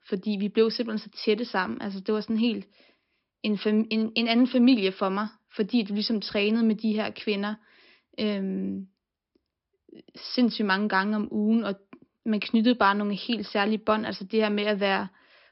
fordi vi blev simpelthen så tætte sammen. Altså, det var sådan helt en, en, en anden familie for mig, fordi du ligesom trænede med de her kvinder øhm, sindssygt mange gange om ugen, og man knyttede bare nogle helt særlige bånd. Altså det her med at være